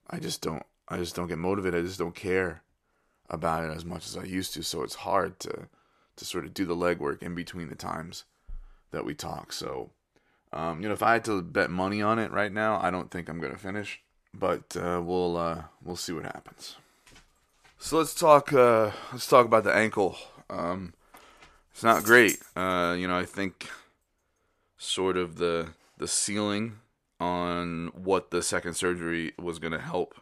i just don't i just don't get motivated i just don't care about it as much as i used to so it's hard to to sort of do the legwork in between the times that we talk so um, you know if i had to bet money on it right now i don't think i'm going to finish but uh, we'll, uh, we'll see what happens. So let's talk. Uh, let's talk about the ankle. Um, it's not great. Uh, you know, I think sort of the the ceiling on what the second surgery was going to help